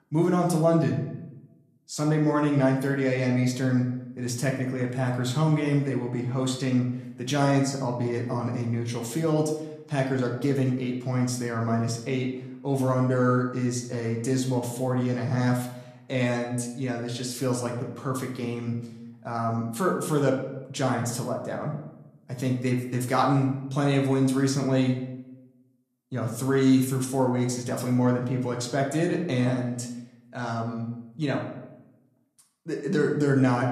Moving on to London sunday morning 9.30 a.m. eastern. it is technically a packers home game. they will be hosting the giants, albeit on a neutral field. packers are giving eight points. they are minus eight. over under is a dismal 40 and a half. and, you know, this just feels like the perfect game um, for, for the giants to let down. i think they've, they've gotten plenty of wins recently. you know, three through four weeks is definitely more than people expected. and, um, you know, they're, they're not